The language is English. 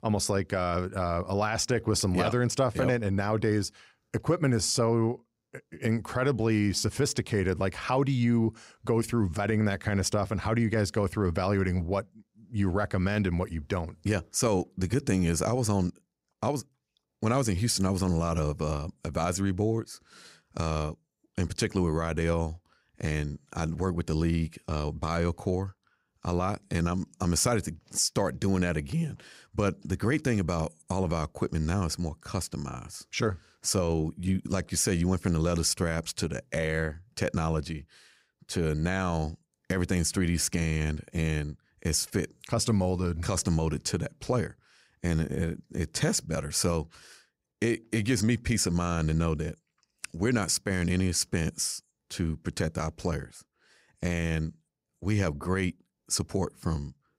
almost like uh uh elastic with some leather yep. and stuff yep. in it and nowadays equipment is so incredibly sophisticated like how do you go through vetting that kind of stuff and how do you guys go through evaluating what you recommend and what you don't yeah so the good thing is i was on i was when i was in houston i was on a lot of uh advisory boards uh in particular with Rydell, and I work with the league uh Biocore a lot. And I'm I'm excited to start doing that again. But the great thing about all of our equipment now is more customized. Sure. So you like you said, you went from the leather straps to the air technology to now everything's three D scanned and it's fit. Custom molded. Custom molded to that player. And it, it, it tests better. So it, it gives me peace of mind to know that. We're not sparing any expense to protect our players. And we have great support from